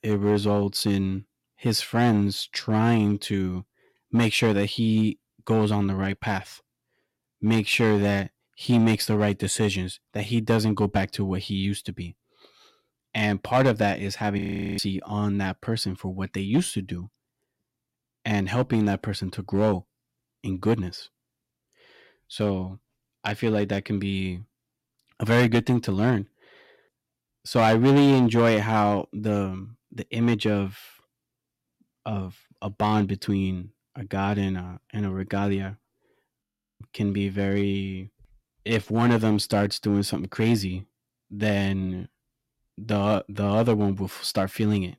it results in his friends trying to. Make sure that he goes on the right path. Make sure that he makes the right decisions. That he doesn't go back to what he used to be. And part of that is having mercy on that person for what they used to do and helping that person to grow in goodness. So I feel like that can be a very good thing to learn. So I really enjoy how the, the image of of a bond between A god and a a regalia can be very. If one of them starts doing something crazy, then the the other one will start feeling it,